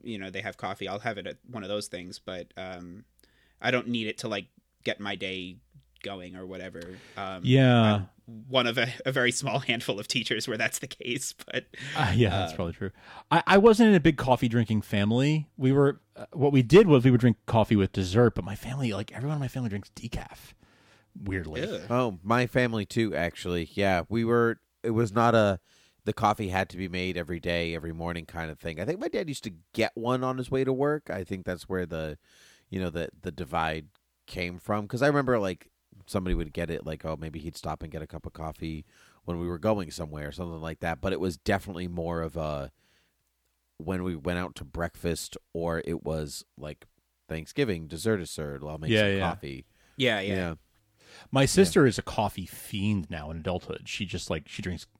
you know they have coffee. I'll have it at one of those things, but um, I don't need it to like get my day going or whatever um, yeah or one of a, a very small handful of teachers where that's the case but uh, yeah uh, that's probably true I, I wasn't in a big coffee drinking family we were uh, what we did was we would drink coffee with dessert but my family like everyone in my family drinks decaf weirdly ugh. oh my family too actually yeah we were it was not a the coffee had to be made every day every morning kind of thing i think my dad used to get one on his way to work i think that's where the you know the the divide came from because i remember like somebody would get it like oh maybe he'd stop and get a cup of coffee when we were going somewhere something like that but it was definitely more of a when we went out to breakfast or it was like thanksgiving dessert dessert while we'll yeah, some yeah. coffee yeah, yeah yeah my sister yeah. is a coffee fiend now in adulthood she just like she drinks